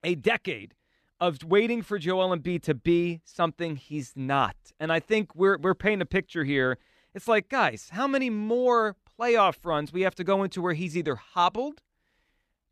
a decade of waiting for Joel Embiid to be something he's not. And I think we're, we're painting a picture here. It's like, guys, how many more... Playoff runs. We have to go into where he's either hobbled,